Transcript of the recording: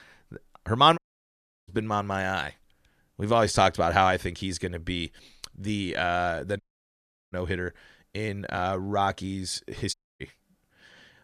Herman Marquez always been on my, my eye. We've always talked about how I think he's going to be the uh, the no hitter in uh, Rockies history.